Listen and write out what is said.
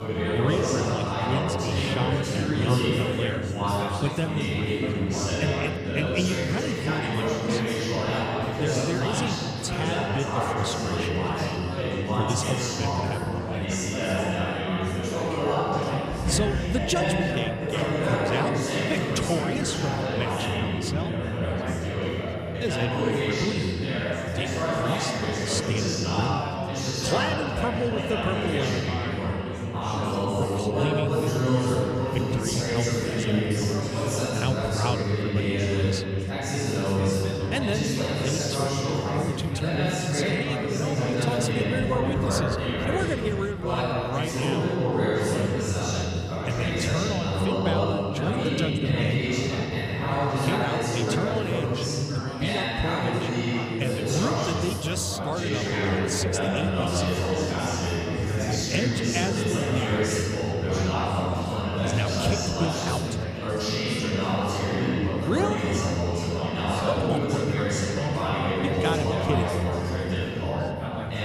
Rhea Ripley wins a shot at Bianca Belair, but then the and and and, and you can kind of hear it in my voice. There, there is a tad bit of frustration here for this other event that happened on Monday Night Raw. So the Judgment Day gang comes out victorious from their match in Hell in a Cell as Edgeria Ripley and Damian Priest are all standing in the ring, clad in purple with the purple lighting, proclaiming their victory and how amazing they are and how proud of everybody Edge is. And then they turned the other two turned to Edge and say, hey, you know, you've taught us to get rid of our weaknesses. And we're going to get rid of one right now. And they turn on Finn Balor, joined the judgment day, came out, they turn on Edge and beat up poor Edge. And the group that they just started up about six to eight weeks ago, with Edge as the leader, has now kicked him out. Really? Come on. You've got to be kidding me.